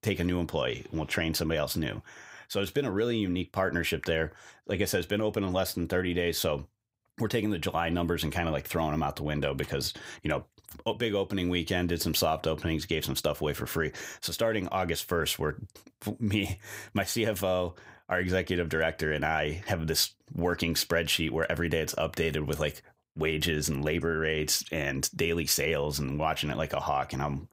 take a new employee. And we'll train somebody else new. So it's been a really unique partnership there. Like I said, it's been open in less than 30 days. So we're taking the July numbers and kind of like throwing them out the window because, you know, a big opening weekend, did some soft openings, gave some stuff away for free. So starting August 1st, where me, my CFO, our executive director, and I have this working spreadsheet where every day it's updated with like wages and labor rates and daily sales and watching it like a hawk and i'm